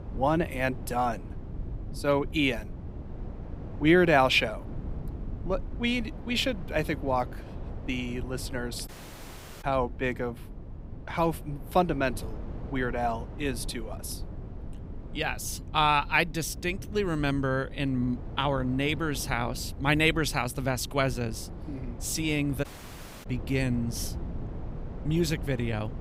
one and done. So, Ian, Weird Al Show. We, we should, I think, walk the listeners how big of how fundamental Weird Al is to us yes uh, i distinctly remember in our neighbor's house my neighbor's house the vasquez's mm-hmm. seeing the begins music video